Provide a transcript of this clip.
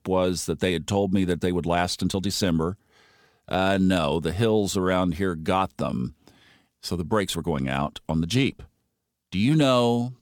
was that they had told me that they would last until December. Uh, no, the hills around here got them. So the brakes were going out on the Jeep. Do you know